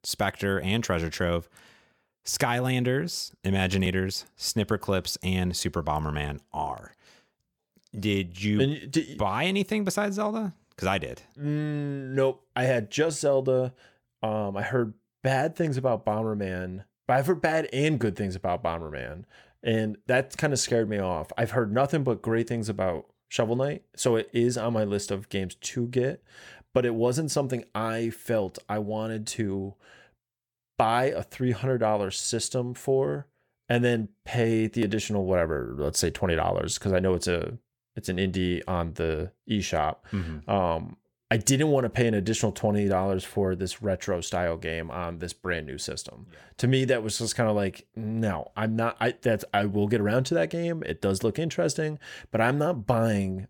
Spectre, and Treasure Trove, Skylanders, Imaginators, Snipper Clips, and Super Bomberman R. Did you and, did, buy anything besides Zelda? Cause I did. Mm, nope. I had just Zelda. Um, I heard bad things about Bomberman, but I've heard bad and good things about Bomberman, and that kind of scared me off. I've heard nothing but great things about Shovel Knight, so it is on my list of games to get. But it wasn't something I felt I wanted to buy a three hundred dollars system for, and then pay the additional whatever, let's say twenty dollars, because I know it's a it's an indie on the eShop. Mm-hmm. Um, I didn't want to pay an additional twenty dollars for this retro style game on this brand new system. Yeah. To me, that was just kind of like, no, I'm not. I that's I will get around to that game. It does look interesting, but I'm not buying